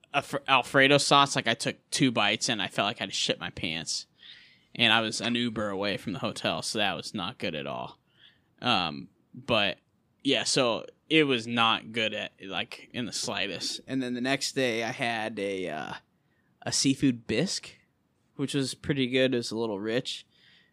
alfredo sauce like i took two bites and i felt like i had to shit my pants and i was an uber away from the hotel so that was not good at all um but yeah, so it was not good at like in the slightest. And then the next day I had a uh, a seafood bisque, which was pretty good. It was a little rich.